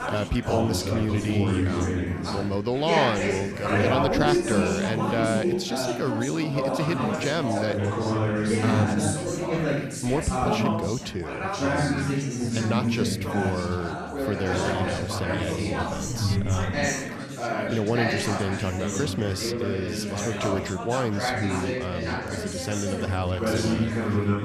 people in this community um, will mow the lawn will get on the tractor and uh, it's just like a really it's a hidden gem that um, more people should go to um and not just for for their you know semi-annual events. Um, you know, one interesting thing talking about Christmas is I spoke to Richard Wines, who um, is a descendant of the Hallecks and a